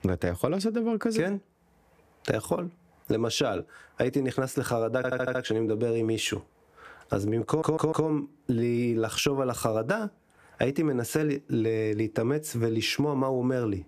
ואתה יכול לעשות דבר כזה? כן, אתה יכול. למשל, הייתי נכנס לחרדה כשאני מדבר עם מישהו. אז במקום לי לחשוב על החרדה, הייתי מנסה ל- ל- להתאמץ ולשמוע מה הוא אומר לי.